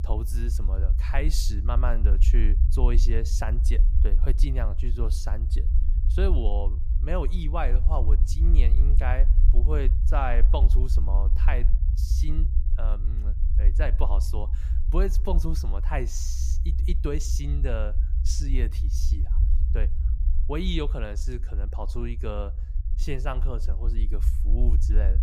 投资什么的，开始慢慢的去做一些删减，对，会尽量的去做删减。所以我没有意外的话，我今年应该不会再蹦出什么太新嗯，哎、呃，这也不好说，不会蹦出什么太一一堆新的事业体系啊。对，唯一有可能是可能跑出一个线上课程或是一个服务之类的